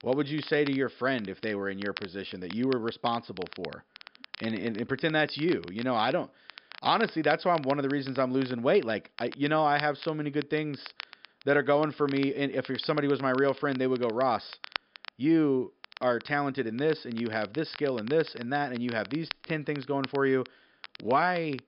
what would you say to your friend if they were in your position that you were responsible for and, and, and pretend that's you you know i don't honestly that's why i'm one of the reasons i'm losing weight like I, you know i have so many good things that are going for me and if somebody was my real friend they would go ross you are talented in this and you have this skill and this and that and you have these 10 things going for you why